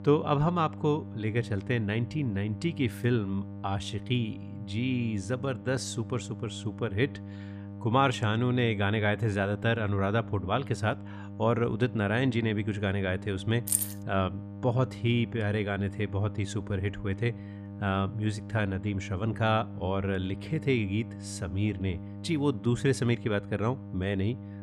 तो अब हम आपको लेकर चलते हैं नाइनटीन नाइन्टी की फ़िल्म आशिकी जी ज़बरदस्त super super super hit Kumar Sanu ने गाने गाए थे ज़्यादातर अनुराधा फोटवाल के साथ और उदित नारायण जी ने भी कुछ गाने गाए थे उसमें आ, बहुत ही प्यारे गाने थे बहुत ही सुपरहिट हुए थे म्यूज़िक था नदीम श्रवन का और लिखे थे ये गीत समीर ने जी वो दूसरे समीर की बात कर रहा हूँ मैं नहीं